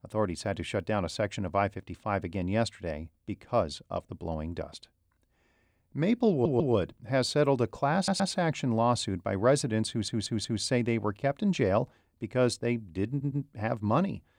Authorities had to shut down a section of I 55 again yesterday because of the blowing dust. Maplewood has settled a class action lawsuit by residents who say they were kept in jail because they didn't have money.